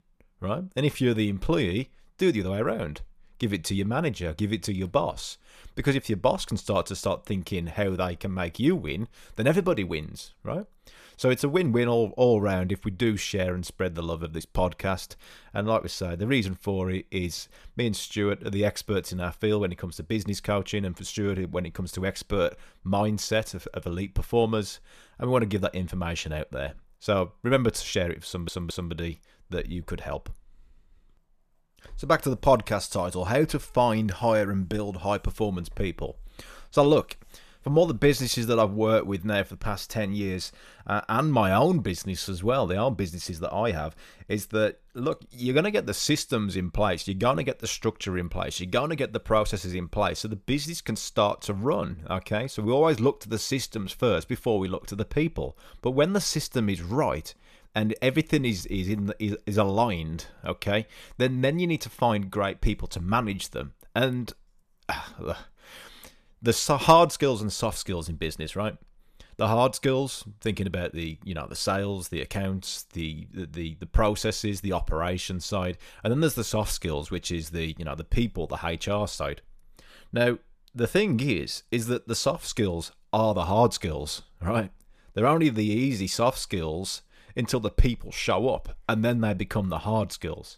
right and if you're the employee do it the other way around Give it to your manager, give it to your boss. Because if your boss can start to start thinking how they can make you win, then everybody wins, right? So it's a win win all, all around if we do share and spread the love of this podcast. And like we say, the reason for it is me and Stuart are the experts in our field when it comes to business coaching, and for Stuart, when it comes to expert mindset of, of elite performers. And we want to give that information out there. So remember to share it with somebody that you could help so back to the podcast title how to find hire and build high performance people so look from all the businesses that i've worked with now for the past 10 years uh, and my own business as well the are businesses that i have is that look you're going to get the systems in place you're going to get the structure in place you're going to get the processes in place so the business can start to run okay so we always look to the systems first before we look to the people but when the system is right and everything is is in, is aligned, okay? Then, then you need to find great people to manage them. And uh, the, the hard skills and soft skills in business, right? The hard skills, thinking about the you know the sales, the accounts, the, the the the processes, the operation side. And then there's the soft skills, which is the you know the people, the HR side. Now the thing is, is that the soft skills are the hard skills, right? They're only the easy soft skills. Until the people show up and then they become the hard skills.